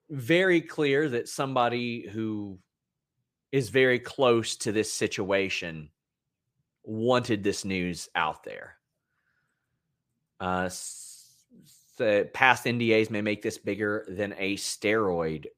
very clear that somebody who is very close to this situation wanted this news out there. Uh the past ndas may make this bigger than a steroid